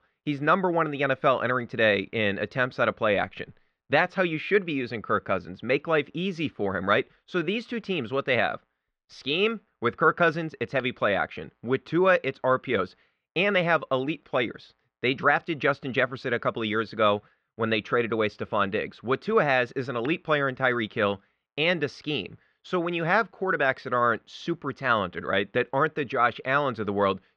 He's number one in the NFL entering today in attempts at a play action. That's how you should be using Kirk Cousins. Make life easy for him, right? So these two teams, what they have scheme with Kirk Cousins, it's heavy play action. With Tua, it's RPOs. And they have elite players. They drafted Justin Jefferson a couple of years ago when they traded away Stefan Diggs. What Tua has is an elite player in Tyreek Hill and a scheme. So when you have quarterbacks that aren't super talented, right, that aren't the Josh Allens of the world,